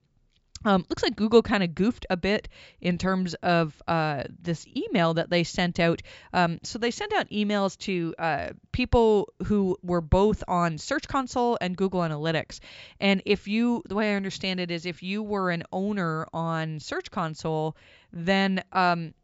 Um, looks like Google kind of goofed a bit in terms of uh, this email that they sent out. Um, so they sent out emails to uh, people who were both on Search Console and Google Analytics. And if you, the way I understand it is, if you were an owner on Search Console, then. Um,